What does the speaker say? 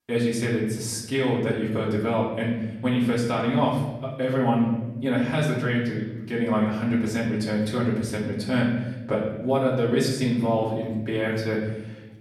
as you said, it's a skill that you've got to develop. And when you're first starting off, everyone you know has the dream of getting like hundred percent return, two hundred percent return. But what are the risks involved in being able to?